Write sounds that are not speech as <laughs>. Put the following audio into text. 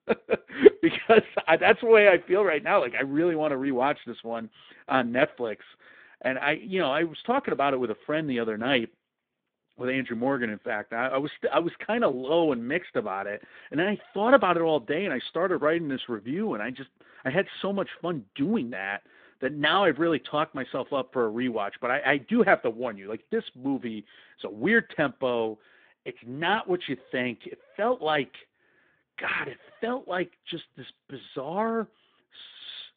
<laughs> because I, that's the way I feel right now. Like, I really want to rewatch this one on Netflix. And I, you know, I was talking about it with a friend the other night, with Andrew Morgan. In fact, I was I was, st- was kind of low and mixed about it. And then I thought about it all day, and I started writing this review, and I just I had so much fun doing that that now I've really talked myself up for a rewatch. But I, I do have to warn you, like this movie, it's a weird tempo. It's not what you think. It felt like God. It felt like just this bizarre,